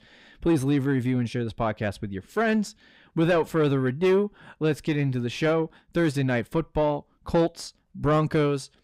please leave a review and share this podcast with your friends. Without further ado, let's get into the show. Thursday night football, Colts, Broncos.